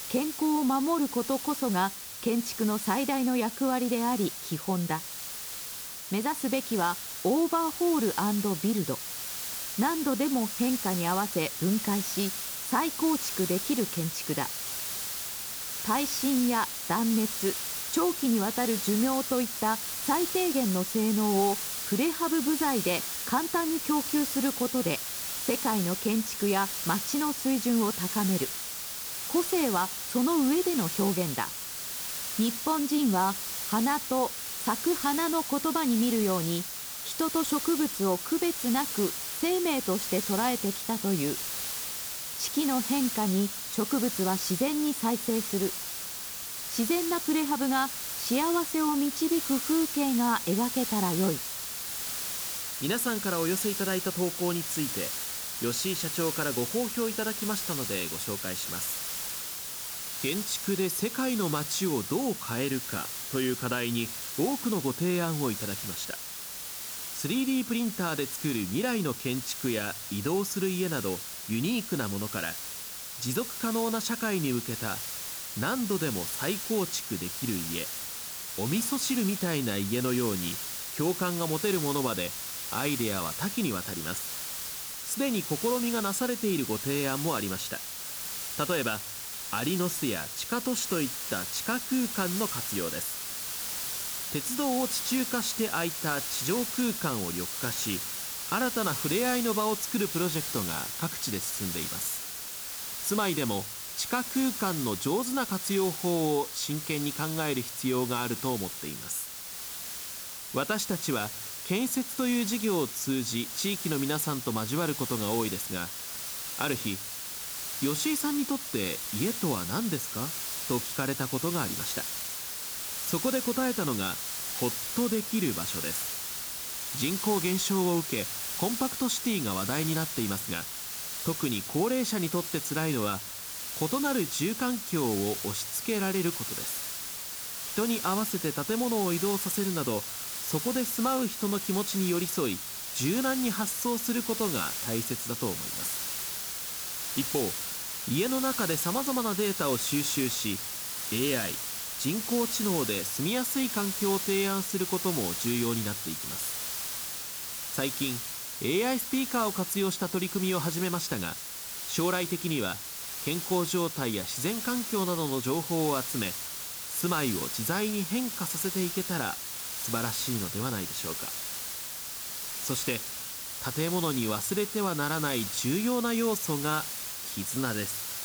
健康を守ることこそが建築の最大の役割であり基本だ目指すべきはオーバーホールビルド何度でも変化に合わせ分解し再構築できる建築だ耐震や断熱長期にわたる寿命といった最低限の性能をプレハブ部材で簡単に供給することで世界の建築や街の水準を高める個性はその上での表現だ日本人は花と咲く花の言葉に見るように人と植物を区別なく生命として捉えてきたという四季の変化に植物は自然に再生する自然なプレハブが幸せを導く風景が描けたらよい皆さんからお寄せいただいた投稿について吉井社長からご好評いただきましたのでご紹介します建築で世界の街をどう変えるかという課題に多くのご提案をいただきました 3D プリンターで作る未来の建築や移動する家などユニークなものから持続可能な社会に向けた何度でも再構築できる家お味噌汁みたいな家のように共感が持てるものまでアイデアは多岐にわたりますすでに試みがなされているご提案もありました。例えば、アリノスや地下都市といった地下空間の活用です。鉄道を地中化して空いた地上空間を緑化し、新たな触れ合いの場を作るプロジェクトが各地で進んでいます。住まいでも地下空間の上手な活用法を真剣に考える必要があると思っています。私たちは建設という事業を通じ、地域の皆さんと交わることが多いですが、ある日吉井さんにとって家とは何ですか？と聞かれたことがありました。そこで答えたのがホッとできる場所です。人口減少を受け、コンパクトシティが話題になっていますが、特に高齢者にとって辛いのは異なる住環境を押し付けられることです。人に合わせて建物を移動させるなどそこで住まう人の気持ちに寄り添い柔軟に発想することが大切だと思います一方、家の中で様々なデータを収集し AI、人工知能で住みやすい環境を提案することも重要になっていきます最近、AI スピーカーを活用した取り組みを始めましたが将来的には健康状態や自然環境などの情報を集め住まいを自在に変化させていけたら素晴らしいのではないでしょうかそして建物に忘れてはならない重要な要素が絆です